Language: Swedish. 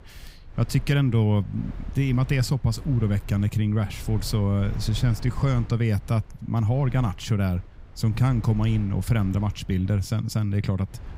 jag tycker ändå, i och med att det är så pass oroväckande kring Rashford så, så känns det skönt att veta att man har Ganaccio där som kan komma in och förändra matchbilder. Sen, sen det är det klart att